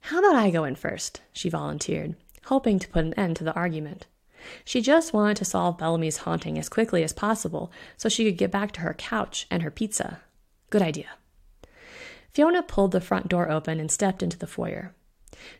How about I go in first? she volunteered, hoping to put an end to the argument. She just wanted to solve Bellamy's haunting as quickly as possible so she could get back to her couch and her pizza. Good idea. Fiona pulled the front door open and stepped into the foyer.